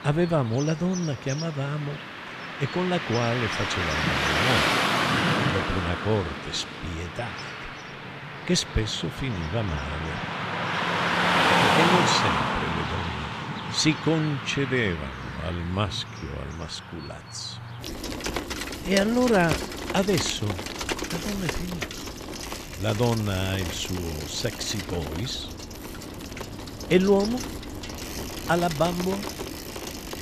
avevamo la donna che amavamo e con la quale facevamo all'amore, dopo una corte spietata, che spesso finiva male, perché non sempre le donne si concedevano al maschio al masculazzo. E allora, adesso, la donna è finita. La donna ha il suo sexy toys e l'uomo ha la bambola